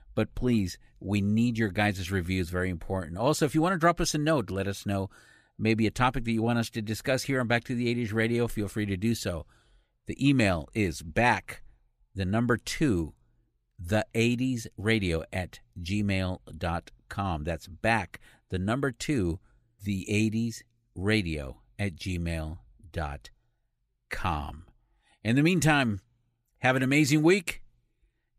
But please, we need your guys' reviews, very important. Also, if you want to drop us a note, let us know. Maybe a topic that you want us to discuss here on Back to the Eighties Radio, feel free to do so. The email is back the number two, the eighties radio at gmail.com. That's back the number two, the eighties radio at gmail.com. In the meantime, have an amazing week.